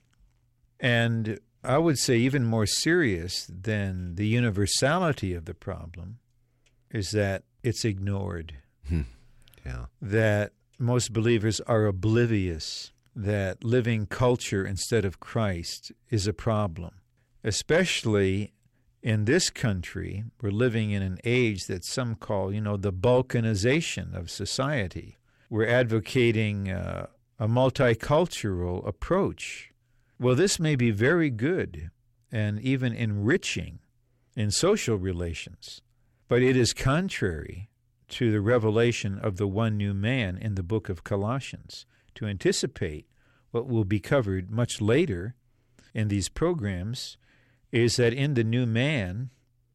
and I would say even more serious than the universality of the problem is that it's ignored, yeah. that most believers are oblivious, that living culture instead of Christ is a problem. Especially in this country, we're living in an age that some call, you know, the Balkanization of society. We're advocating... Uh, a multicultural approach. Well, this may be very good and even enriching in social relations, but it is contrary to the revelation of the one new man in the book of Colossians. To anticipate what will be covered much later in these programs is that in the new man,